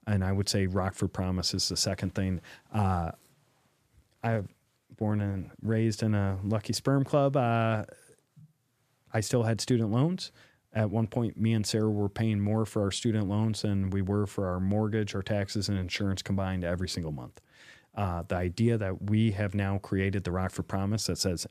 And I would say Rockford Promise is the second thing. Uh, I was born and raised in a lucky sperm club. Uh, I still had student loans. At one point, me and Sarah were paying more for our student loans than we were for our mortgage, our taxes, and insurance combined every single month. Uh, the idea that we have now created the Rockford Promise that says